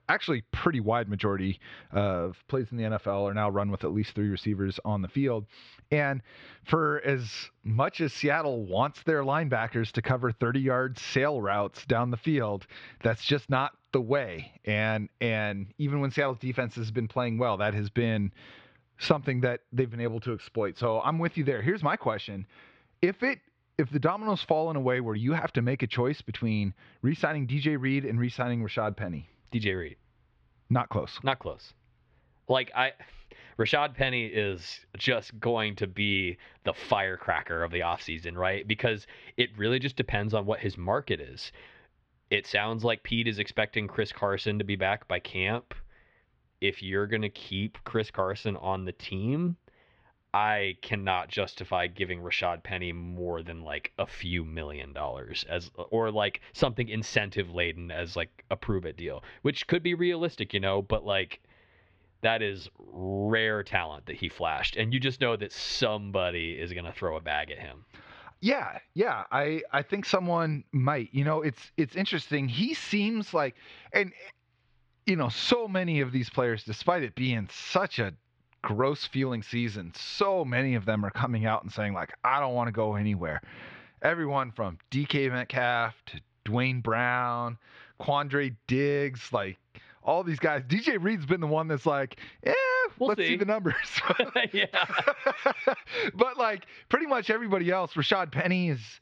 actually pretty wide majority of plays in the NFL are now run with at least three receivers on the field and for as much as Seattle wants their linebackers to cover 30-yard sail routes down the field that's just not the way and and even when Seattle's defense has been playing well that has been something that they've been able to exploit so i'm with you there here's my question if it if the dominoes fall in a way where you have to make a choice between re-signing DJ Reed and re-signing Rashad Penny DJ Reed not close not close like i Rashad Penny is just going to be the firecracker of the offseason, right? Because it really just depends on what his market is. It sounds like Pete is expecting Chris Carson to be back by camp. If you're going to keep Chris Carson on the team, I cannot justify giving Rashad Penny more than like a few million dollars as or like something incentive laden as like a prove it deal, which could be realistic, you know, but like that is rare talent that he flashed and you just know that somebody is going to throw a bag at him. Yeah, yeah, I I think someone might. You know, it's it's interesting. He seems like and you know, so many of these players despite it being such a gross feeling season, so many of them are coming out and saying like I don't want to go anywhere. Everyone from DK Metcalf to Dwayne Brown, Quandre Diggs like all these guys, DJ Reed's been the one that's like, eh, we'll let's see. see the numbers. but like pretty much everybody else, Rashad Penny is,